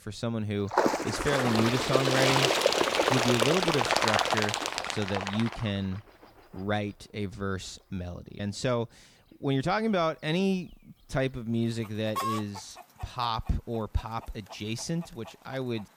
for someone who is fairly new to songwriting, give you a little bit of structure so that you can. Write a verse melody. And so when you're talking about any type of music that is pop or pop adjacent, which I would